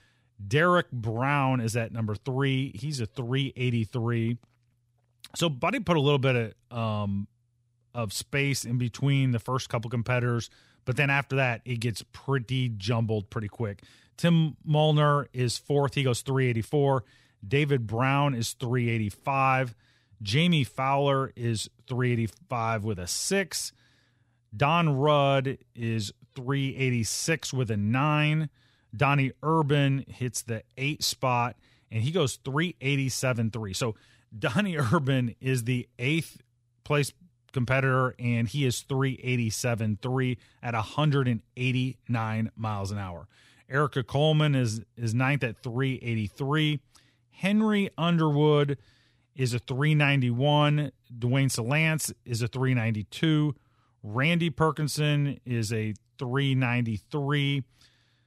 Derek Brown is at number three. He's a three eighty three. So, buddy, put a little bit of um, of space in between the first couple competitors, but then after that, it gets pretty jumbled pretty quick. Tim Mulner is fourth. He goes three eighty four. David Brown is three eighty five. Jamie Fowler is three eighty five with a six. Don Rudd is three eighty six with a nine. Donnie Urban hits the 8th spot, and he goes 387.3. So Donnie Urban is the 8th place competitor, and he is 387.3 at 189 miles an hour. Erica Coleman is, is ninth at 383. Henry Underwood is a 391. Dwayne Salance is a 392. Randy Perkinson is a 393.